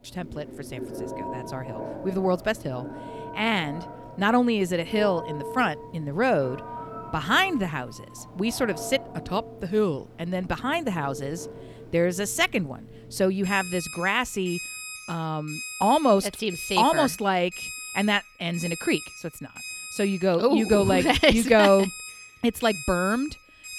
template for San Francisco. That's our hill. We have the world's best hill. And not only is it a hill in the front, in the road, behind the houses, we sort of sit atop the hill. And then behind the houses, there's a second one. So you have this grassy, um, almost... That seems safer. almost like. And that ends in a creek, so it's not. So you go, Ooh, you go like, you go, bad. it's like bermed